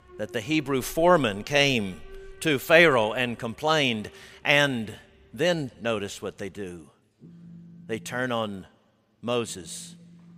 that the hebrew foreman came to pharaoh and complained and then notice what they do they turn on moses